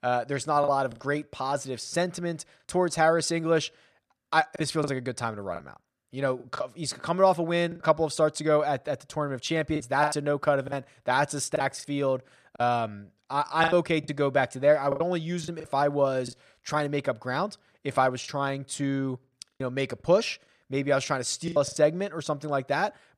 Uh, there's not a lot of great positive sentiment towards Harris English. I, this feels like a good time to run him out. You know, he's coming off a win a couple of starts ago at, at the Tournament of Champions. That's a no-cut event. That's a stacked field. Um, I, I'm okay to go back to there. I would only use him if I was trying to make up ground, if I was trying to, you know, make a push. Maybe I was trying to steal a segment or something like that.